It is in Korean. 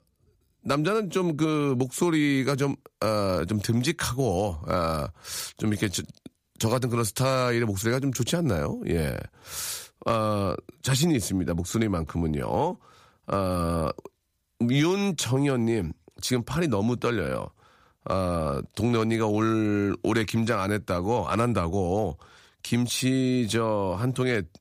남자는 좀그 목소리가 좀좀 아, 좀 듬직하고 아, 좀 이렇게 저, 저 같은 그런 스타일의 목소리가 좀 좋지 않나요? 예. 아, 자신이 있습니다. 목소리만큼은요. 아, 윤정현님, 지금 팔이 너무 떨려요. 아, 동네 언니가 올, 올해 김장 안 했다고, 안 한다고 김치 저한 통에